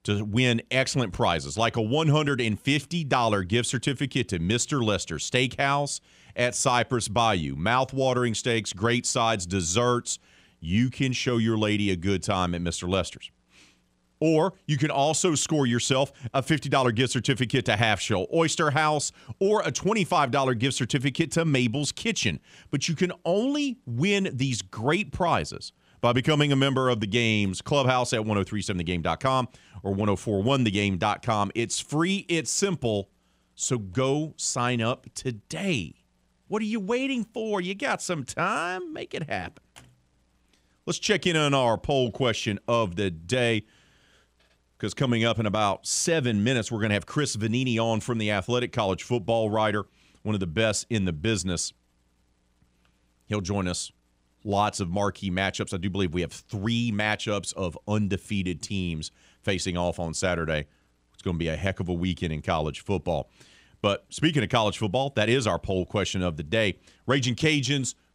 to win excellent prizes like a $150 gift certificate to Mr. Lester Steakhouse at Cypress Bayou. Mouth-watering steaks, great sides, desserts. You can show your lady a good time at Mr. Lester's. Or you can also score yourself a $50 gift certificate to Half Shell Oyster House or a $25 gift certificate to Mabel's Kitchen. But you can only win these great prizes by becoming a member of the game's clubhouse at 1037thegame.com or 1041thegame.com. It's free, it's simple. So go sign up today. What are you waiting for? You got some time? Make it happen let's check in on our poll question of the day because coming up in about seven minutes we're going to have chris vanini on from the athletic college football writer one of the best in the business he'll join us lots of marquee matchups i do believe we have three matchups of undefeated teams facing off on saturday it's going to be a heck of a weekend in college football but speaking of college football that is our poll question of the day raging cajuns